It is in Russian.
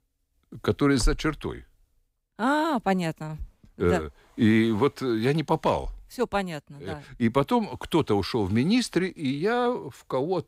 который за чертой. А понятно. Да. И вот я не попал. Все понятно. Да. И потом кто-то ушел в министры, и я в